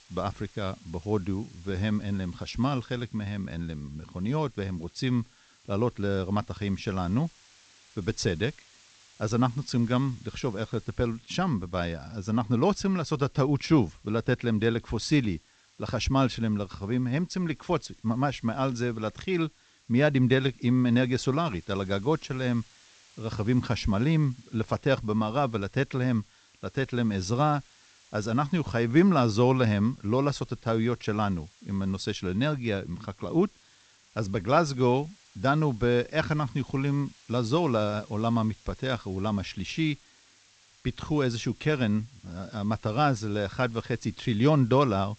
באפריקה, בהודו, והם, אין להם חשמל, חלק מהם אין להם מכוניות, והם רוצים לעלות לרמת החיים שלנו, ובצדק. אז אנחנו צריכים גם לחשוב איך לטפל שם בבעיה. אז אנחנו לא רוצים לעשות את הטעות שוב ולתת להם דלק פוסילי לחשמל שלהם, לרכבים, הם צריכים לקפוץ ממש מעל זה ולהתחיל מיד עם, דלק, עם אנרגיה סולארית, על הגגות שלהם, רכבים חשמליים, לפתח במערב ולתת להם, להם עזרה. אז אנחנו חייבים לעזור להם לא לעשות את הטעויות שלנו עם הנושא של אנרגיה, עם חקלאות. אז בגלזגור... דנו באיך אנחנו יכולים לעזור לעולם המתפתח, העולם השלישי. פיתחו איזשהו קרן, המטרה זה לאחד וחצי טריליון דולר,